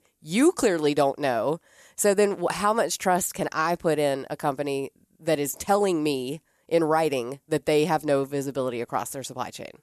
you clearly don't know. So then how much trust can I put in a company that is telling me in writing that they have no visibility across their supply chain?